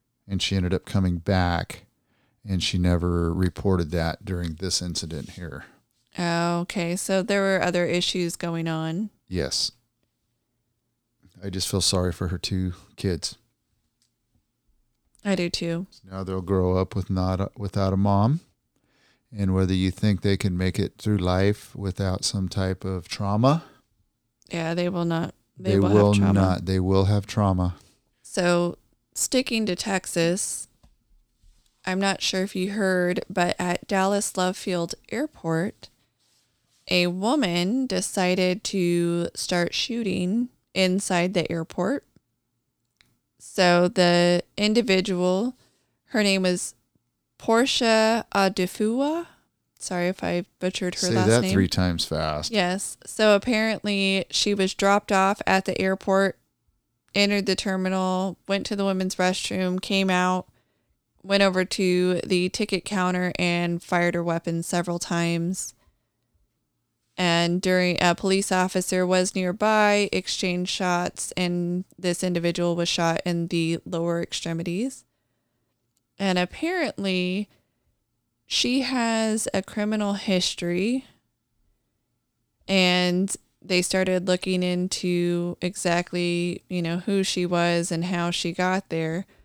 And she ended up coming back, and she never reported that during this incident here. okay. So there were other issues going on. Yes, I just feel sorry for her two kids. I do too. So now they'll grow up with not a, without a mom, and whether you think they can make it through life without some type of trauma, yeah, they will not. They, they will, have will not. They will have trauma. So sticking to texas i'm not sure if you heard but at dallas love field airport a woman decided to start shooting inside the airport so the individual her name was portia adefua sorry if i butchered her Say last that name three times fast yes so apparently she was dropped off at the airport entered the terminal went to the women's restroom came out went over to the ticket counter and fired her weapon several times and during a police officer was nearby exchanged shots and this individual was shot in the lower extremities and apparently she has a criminal history and they started looking into exactly, you know, who she was and how she got there.